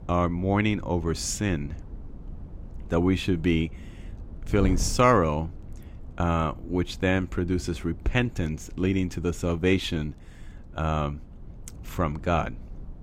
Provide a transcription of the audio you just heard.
our mourning over sin, that we should be feeling sorrow, uh, which then produces repentance, leading to the salvation um, from God.